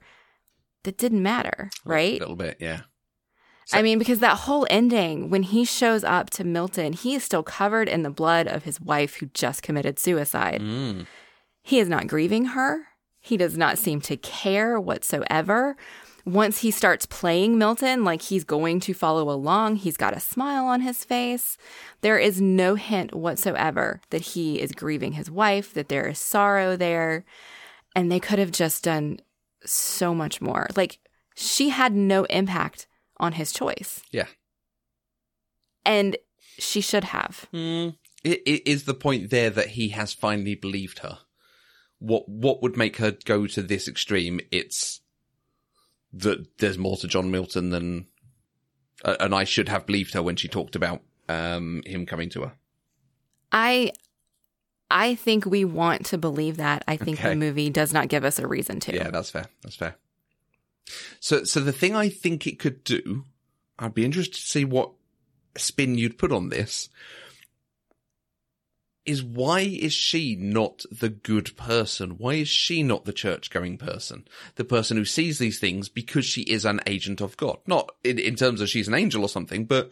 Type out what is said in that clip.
that didn't matter. Oh, right. A little bit. Yeah. So- I mean, because that whole ending, when he shows up to Milton, he is still covered in the blood of his wife who just committed suicide. Mm. He is not grieving her. He does not seem to care whatsoever. Once he starts playing Milton, like he's going to follow along, he's got a smile on his face. There is no hint whatsoever that he is grieving his wife, that there is sorrow there. And they could have just done so much more. Like, she had no impact on his choice yeah and she should have mm. it, it is the point there that he has finally believed her what what would make her go to this extreme it's that there's more to john milton than uh, and i should have believed her when she talked about um him coming to her i i think we want to believe that i think okay. the movie does not give us a reason to yeah that's fair that's fair so, so the thing I think it could do, I'd be interested to see what spin you'd put on this, is why is she not the good person? Why is she not the church going person? The person who sees these things because she is an agent of God. Not in, in terms of she's an angel or something, but